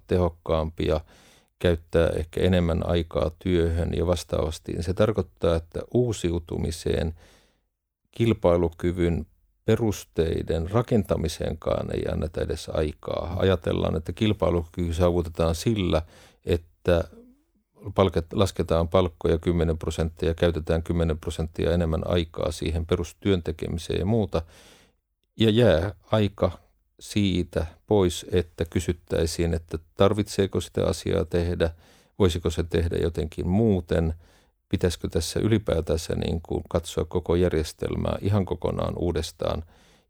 tehokkaampia, käyttää ehkä enemmän aikaa työhön ja vastaavasti, niin se tarkoittaa, että uusiutumiseen, kilpailukyvyn perusteiden rakentamiseenkaan ei anneta edes aikaa. Ajatellaan, että kilpailukyky saavutetaan sillä, että lasketaan palkkoja 10 prosenttia käytetään 10 prosenttia enemmän aikaa siihen perustyöntekemiseen ja muuta. Ja jää aika siitä pois, että kysyttäisiin, että tarvitseeko sitä asiaa tehdä, voisiko se tehdä jotenkin muuten, pitäisikö tässä ylipäätänsä niin katsoa koko järjestelmää ihan kokonaan uudestaan.